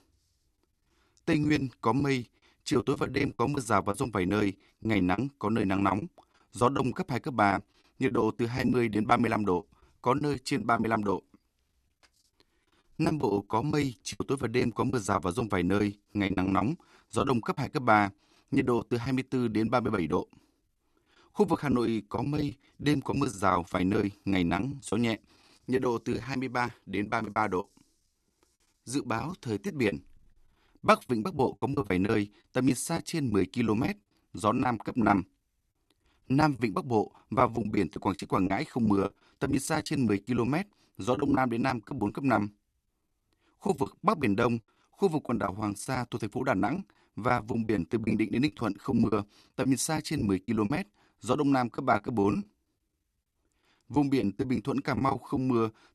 Tây Nguyên có mây, chiều tối và đêm có mưa rào và dông vài nơi, ngày nắng có nơi nắng nóng, gió đông cấp 2 cấp 3, nhiệt độ từ 20 đến 35 độ, có nơi trên 35 độ. Nam Bộ có mây, chiều tối và đêm có mưa rào và dông vài nơi, ngày nắng nóng, gió đông cấp 2 cấp 3, nhiệt độ từ 24 đến 37 độ. Khu vực Hà Nội có mây, đêm có mưa rào vài nơi, ngày nắng, gió nhẹ nhiệt độ từ 23 đến 33 độ. Dự báo thời tiết biển, Bắc Vịnh Bắc Bộ có mưa vài nơi, tầm nhìn xa trên 10 km, gió Nam cấp 5. Nam Vịnh Bắc Bộ và vùng biển từ Quảng Trị Quảng Ngãi không mưa, tầm nhìn xa trên 10 km, gió Đông Nam đến Nam cấp 4, cấp 5. Khu vực Bắc Biển Đông, khu vực quần đảo Hoàng Sa thuộc thành phố Đà Nẵng và vùng biển từ Bình Định đến Ninh Thuận không mưa, tầm nhìn xa trên 10 km, gió Đông Nam cấp 3, cấp 4 vùng biển từ Bình Thuận Cà Mau không mưa,